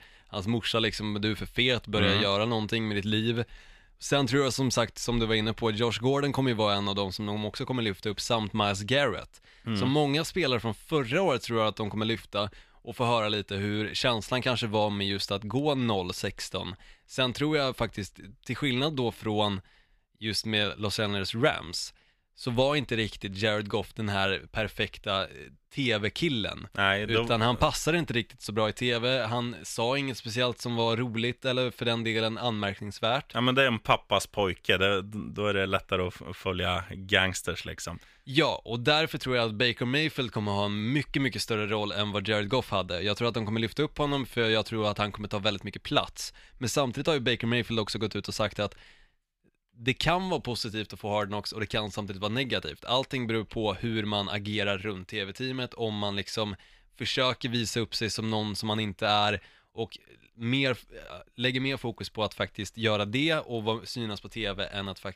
att morsa liksom, är du för fet, började mm. göra någonting med ditt liv Sen tror jag som sagt, som du var inne på, Josh Gordon kommer ju vara en av dem som de också kommer lyfta upp, samt Miles Garrett mm. Så många spelare från förra året tror jag att de kommer lyfta och få höra lite hur känslan kanske var med just att gå 0,16. Sen tror jag faktiskt, till skillnad då från just med Los Angeles Rams, så var inte riktigt Jared Goff den här perfekta TV-killen Nej, då... Utan han passade inte riktigt så bra i TV, han sa inget speciellt som var roligt eller för den delen anmärkningsvärt Ja men det är en pappas pojke, det, då är det lättare att följa gangsters liksom Ja, och därför tror jag att Baker Mayfield kommer ha en mycket, mycket större roll än vad Jared Goff hade Jag tror att de kommer lyfta upp honom för jag tror att han kommer ta väldigt mycket plats Men samtidigt har ju Baker Mayfield också gått ut och sagt att det kan vara positivt att få hardknocks och det kan samtidigt vara negativt. Allting beror på hur man agerar runt tv-teamet, om man liksom försöker visa upp sig som någon som man inte är och mer, äh, lägger mer fokus på att faktiskt göra det och var, synas på tv än att